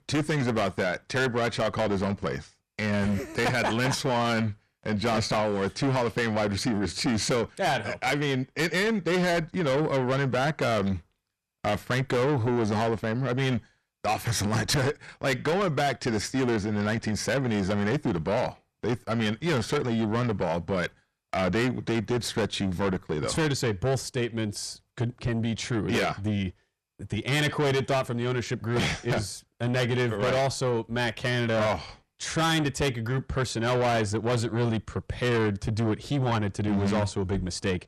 Two things about that terry bradshaw called his own place and they had lynn swan and john Stallworth, two hall of fame wide receivers too so that i mean and they had you know a running back um uh, franco who was a hall of famer i mean Offensive line, like going back to the Steelers in the 1970s. I mean, they threw the ball. They, I mean, you know, certainly you run the ball, but uh, they they did stretch you vertically. Though it's fair to say both statements could, can be true. Yeah the the antiquated thought from the ownership group is a negative, right. but also Matt Canada. Oh. Trying to take a group personnel wise that wasn't really prepared to do what he wanted to do mm-hmm. was also a big mistake.